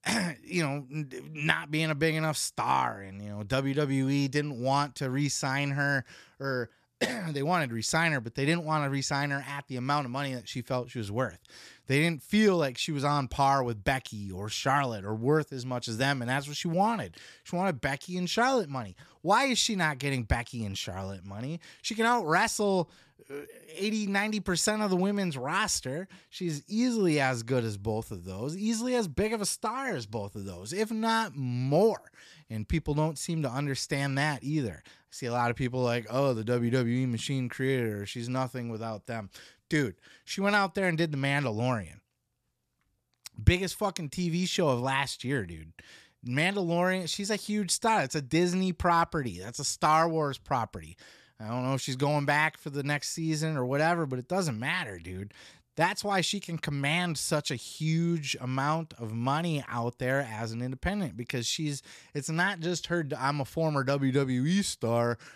you know, not being a big enough star, and you know, WWE didn't want to re sign her, or they wanted to re sign her, but they didn't want to re sign her at the amount of money that she felt she was worth. They didn't feel like she was on par with Becky or Charlotte or worth as much as them, and that's what she wanted. She wanted Becky and Charlotte money. Why is she not getting Becky and Charlotte money? She can out wrestle. 80-90% of the women's roster... She's easily as good as both of those... Easily as big of a star as both of those... If not more... And people don't seem to understand that either... I see a lot of people like... Oh, the WWE machine creator... She's nothing without them... Dude, she went out there and did the Mandalorian... Biggest fucking TV show of last year, dude... Mandalorian... She's a huge star... It's a Disney property... That's a Star Wars property... I don't know if she's going back for the next season or whatever, but it doesn't matter, dude. That's why she can command such a huge amount of money out there as an independent because she's it's not just her I'm a former WWE star